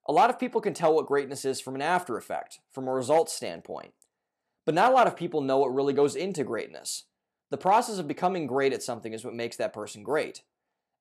A lot of people can tell what greatness is from an after effect, from a results standpoint. But not a lot of people know what really goes into greatness. The process of becoming great at something is what makes that person great.